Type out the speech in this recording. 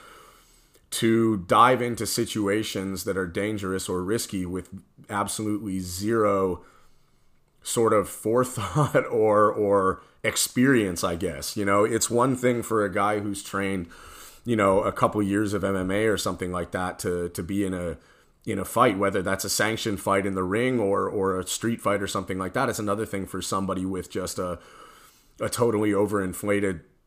to dive into situations that are dangerous or risky with absolutely zero sort of forethought or or experience. I guess you know it's one thing for a guy who's trained you know a couple of years of MMA or something like that to, to be in a in a fight whether that's a sanctioned fight in the ring or, or a street fight or something like that it's another thing for somebody with just a, a totally overinflated